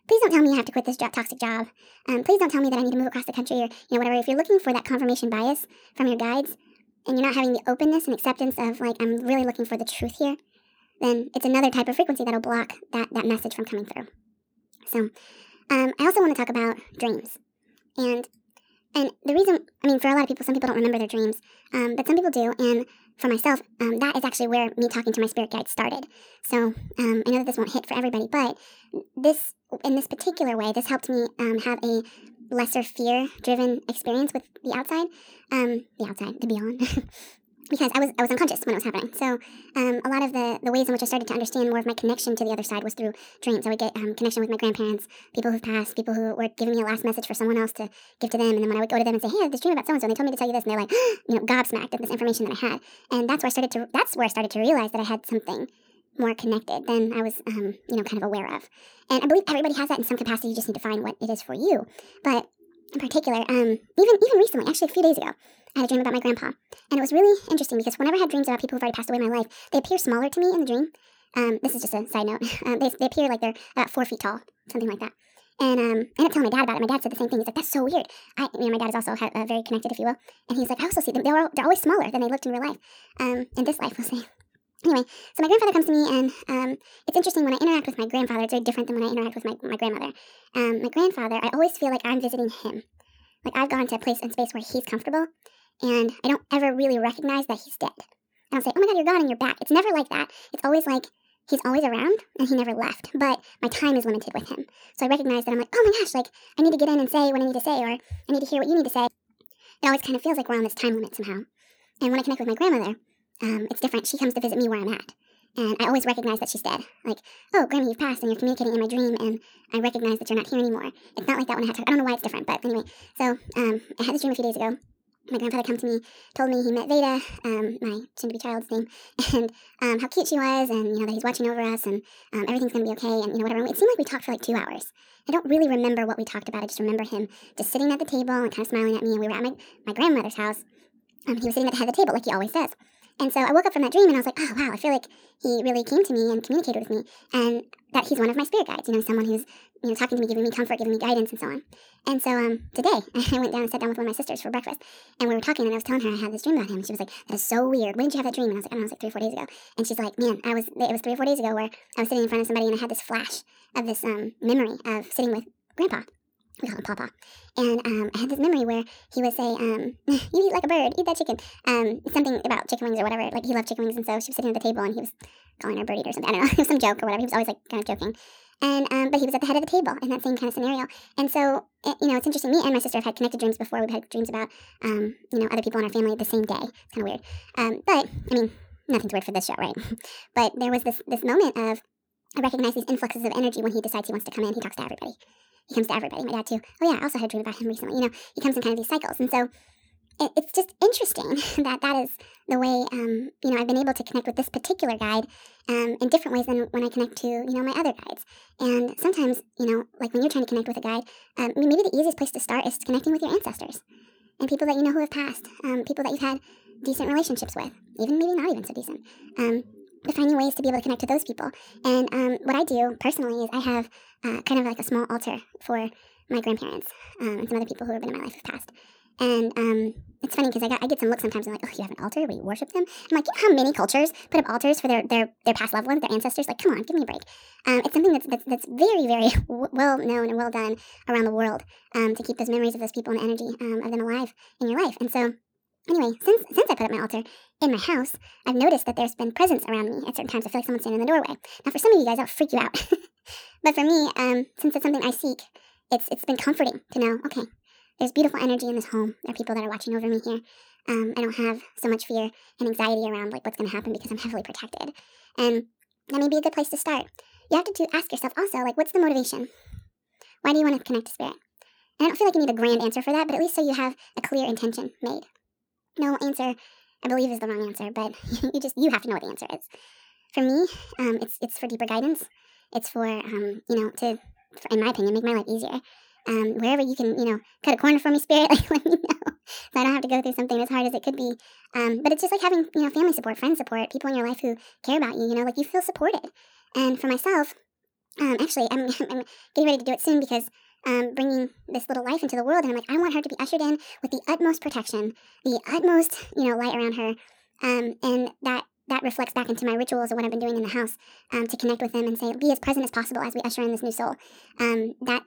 Please don't tell me I have to quit this toxic job. Um, please don't tell me that I need to move across the country or you know whatever. If you're looking for that confirmation bias. From your guides, and you're not having the openness and acceptance of like I'm really looking for the truth here, then it's another type of frequency that'll block that that message from coming through. So, um, I also want to talk about dreams, and and the reason I mean for a lot of people, some people don't remember their dreams, um, but some people do, and for myself. Um, that is actually where me talking to my spirit guide started so um, i know that this won't hit for everybody but this in this particular way this helped me um, have a lesser fear driven experience with the outside um, the outside the beyond because i was i was unconscious when it was happening so um, a lot of the, the ways in which i started to understand more of my connection to the other side was through dreams i would get um, connection with my grandparents people who've passed people who were giving me a last message for someone else to give to them and then when i would go to them and say hey i had this dream about so and so and they told me to tell you this and they're like you know gobsmacked at this information that i had and that's where i started to that's where i started to realize that i had something more connected than I was, um, you know, kind of aware of, and I believe everybody has that in some capacity. You just need to find what it is for you. But in particular, um, even even recently, actually a few days ago, I had a dream about my grandpa, and it was really interesting because whenever I had dreams about people who've already passed away in my life, they appear smaller to me in the dream. Um, this is just a side note. Um, they they appear like they're about four feet tall, something like that. And, um, I ended up telling my dad about it. My dad said the same thing. He's like, that's so weird. I, you know, my dad is also ha- uh, very connected, if you will. And he was like, I also see them. They all are, they're always smaller than they looked in real life. Um, in this life, we'll say. Anyway, so my grandfather comes to me and, um, it's interesting when I interact with my grandfather, it's very different than when I interact with my, my grandmother. Um, my grandfather, I always feel like I'm visiting him. Like, I've gone to a place and space where he's comfortable, and I don't ever really recognize that he's dead. I don't say, Oh my God, you're gone and you're back. It's never like that. It's always like he's always around and he never left, but my time is limited with him. So I recognize that I'm like, Oh my gosh, like I need to get in and say what I need to say, or I need to hear what you need to say. It always kind of feels like we're on this time limit somehow. And when I connect with my grandmother, um, it's different. She comes to visit me where I'm at, and I always recognize that she's dead. Like, oh, Grammy, you've passed, and you're communicating in my dream, and I recognize that you're not here anymore. It's not like that when I had talk. I don't know why it's different, but anyway. So um, I had this dream a few days ago. My grandfather came to me, told me he met Veda, um, my soon to child's name, and. Um, how cute she was, and you know that he's watching over us, and um, everything's going to be okay, and you know whatever. And we, it seemed like we talked for like two hours. I don't really remember what we talked about. I just remember him just sitting at the table and kind of smiling at me. And we were at my my grandmother's house, um, and he was sitting at the head of the table like he always does. And so I woke up from that dream, and I was like, oh wow, I feel like he really came to me and communicated with me, and that he's one of my spirit guides you know he's someone who's you know talking to me giving me comfort giving me guidance and so on and so um today i went down and sat down with one of my sisters for breakfast and we were talking and i was telling her i had this dream about him and she was like that is so weird when did you have that dream and i was like i don't know it was like three or four days ago and she's like man i was it was three or four days ago where i was sitting in front of somebody and i had this flash of this um memory of sitting with grandpa we called him papa and um i had this memory where he would say um you eat like a bird eat that chicken um something about chicken wings or whatever like he loved chicken wings and so she was sitting at the table and he was calling her a bird eater or something i don't know it was some joke or whatever he was always like kind of joking and um but he was at the head of the table in that same kind of scenario and so it, you know it's interesting me and my sister have had connected dreams before we've had dreams about um you know other people in our family the same day it's kind of weird um but i mean nothing's weird for this show right but there was this this moment of i recognize these influxes of energy when he decides he wants to come in he talks to everybody he comes to everybody my dad too oh yeah i also had a dream about him recently you know he comes in kind of these cycles and so it, it's just interesting that that is the way um, you know i've been able to connect with this particular guide um, in different ways than when i connect to you know my other guides and sometimes you know like when you're trying to connect with a guide um, maybe the easiest place to start is connecting with your ancestors and people that you know who have passed um, people that you've had decent relationships with even maybe not even so decent um, but finding ways to be able to connect to those people, and um, what I do personally is I have uh, kind of like a small altar for my grandparents um, and some other people who have been in my life who've passed. And um, it's funny because I got I get some looks sometimes and they're like oh you have an altar? What Do you worship them? I'm like you know how many cultures put up altars for their their their past loved ones, their ancestors? Like come on, give me a break. Um, it's something that's that's that's very, very w- well known and well done around the world um, to keep those memories of those people and the energy um, of them alive in your life. And so, anyway, since since I put up my altar in my house, I've noticed that there's been presence around me at certain times. I feel like someone's standing in the doorway. Now, for some of you guys, that'll freak you out. but for me, um, since it's something I seek, it's it's been comforting to know, okay, there's beautiful energy in this home. There are people that are watching over me here. Um, I don't have so much fear and anxiety around like what's gonna happen because I'm heavily protected. And that may be a good place to start. You have to do, ask yourself also, like, what's the motivation? Why do you want to connect to spirit? And I don't feel like you need a grand answer for that, but at least so you have a clear intention made. No answer, I believe, is the wrong answer. But you just you have to know what the answer is. For me, um, it's it's for deeper guidance. It's for um, you know to, for, in my opinion, make my life easier. Um, Wherever you can, you know, cut a corner for me, spirit. Like let me know. So, I don't have to go through something as hard as it could be. Um, but it's just like having, you know, family support, friends support, people in your life who care about you, you know, like you feel supported. And for myself, um, actually, I'm, I'm getting ready to do it soon because um, bringing this little life into the world. And I'm like, I want her to be ushered in with the utmost protection, the utmost, you know, light around her um and that that reflects back into my rituals and what I've been doing in the house um, to connect with them and say be as present as possible as we usher in this new soul um that